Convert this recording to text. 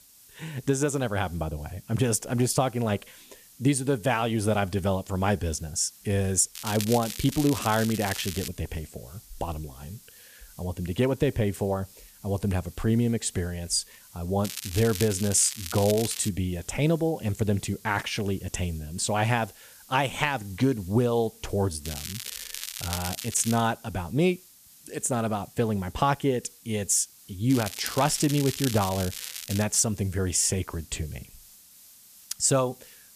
this doesn't ever happen, by the way. I'm just, I'm just talking like these are the values that I've developed for my business is I want people who hire me to actually get what they pay for. Bottom line, I want them to get what they pay for. I want them to have a premium experience. I want their business goals to be attainable and for them to actually attain them. So I have, I have goodwill towards them. Uh, it's not about me. It's not about filling my pocket. It's you have trusted me with your dollar, and that's something very sacred to me. So,